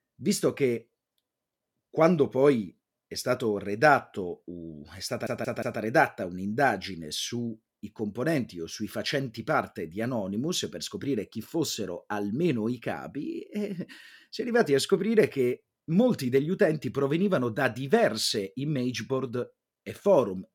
Visto che quando poi... Stato redatto è stata redatta un'indagine sui componenti o sui facenti parte di Anonymous per scoprire chi fossero almeno i capi. Si è arrivati a scoprire che molti degli utenti provenivano da diverse image board e forum.